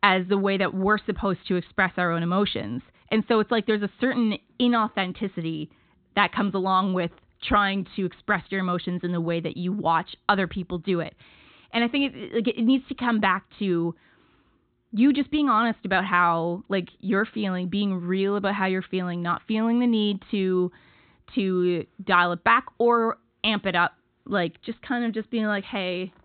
as the way that we're supposed to express our own emotions. And so it's like there's a certain inauthenticity that comes along with trying to express your emotions in the way that you watch other people do it. And I think it needs to come back to you just being honest about how like you're feeling being real about how you're feeling not feeling the need to to dial it back or amp it up like just kind of just being like hey